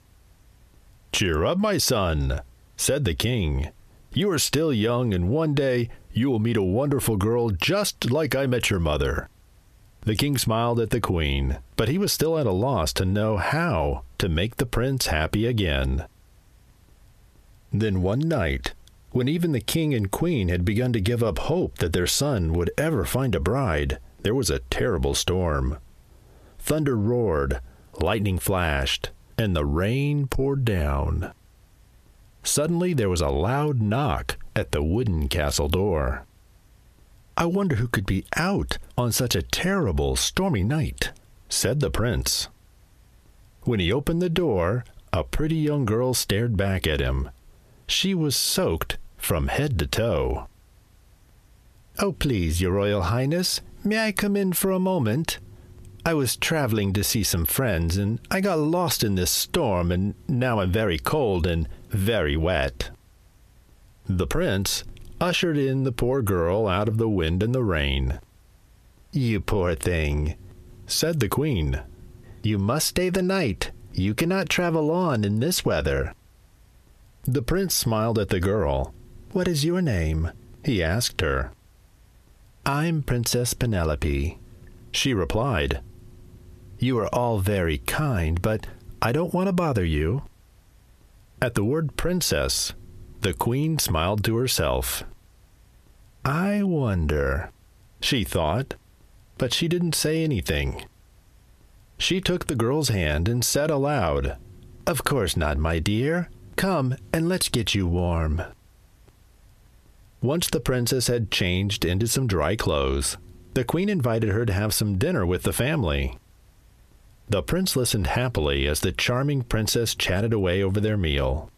Cheer up, my son, said the king. You are still young, and one day you will meet a wonderful girl just like I met your mother. The king smiled at the queen, but he was still at a loss to know how to make the prince happy again. Then one night, when even the king and queen had begun to give up hope that their son would ever find a bride, there was a terrible storm. Thunder roared, lightning flashed, and the rain poured down. Suddenly there was a loud knock at the wooden castle door. I wonder who could be out on such a terrible, stormy night, said the prince. When he opened the door, a pretty young girl stared back at him. She was soaked from head to toe oh please your royal highness may i come in for a moment i was traveling to see some friends and i got lost in this storm and now i'm very cold and very wet the prince ushered in the poor girl out of the wind and the rain you poor thing said the queen you must stay the night you cannot travel on in this weather the prince smiled at the girl what is your name? he asked her. I'm Princess Penelope, she replied. You are all very kind, but I don't want to bother you. At the word princess, the queen smiled to herself. I wonder, she thought, but she didn't say anything. She took the girl's hand and said aloud, Of course not, my dear. Come and let's get you warm. Once the princess had changed into some dry clothes, the queen invited her to have some dinner with the family. The prince listened happily as the charming princess chatted away over their meal.